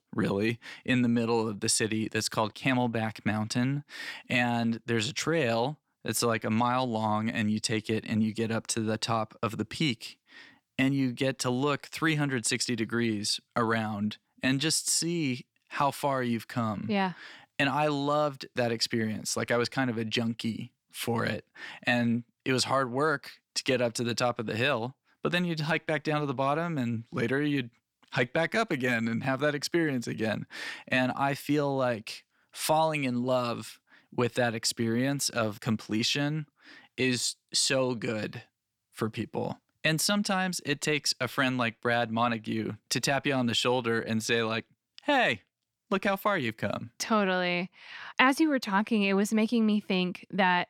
really in the middle of the city that's called Camelback Mountain. And there's a trail that's like a mile long, and you take it and you get up to the top of the peak, and you get to look 360 degrees around and just see how far you've come. Yeah. And I loved that experience. Like I was kind of a junkie for it. And it was hard work to get up to the top of the hill, but then you'd hike back down to the bottom and later you'd hike back up again and have that experience again. And I feel like falling in love with that experience of completion is so good for people. And sometimes it takes a friend like Brad Montague to tap you on the shoulder and say like, "Hey, Look how far you've come. Totally. As you were talking, it was making me think that